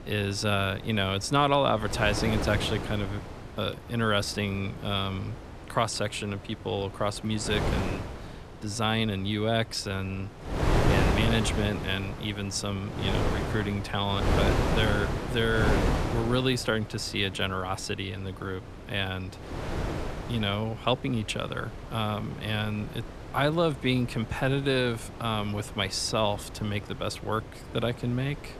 is uh, you know it's not all advertising; it's actually kind of an interesting um, cross section of people across music and design and UX and and management and even some you know recruiting talent but they're they we're really starting to see a generosity in the group and you know helping each other um, and it, I love being competitive um, with myself to make the best work that I can make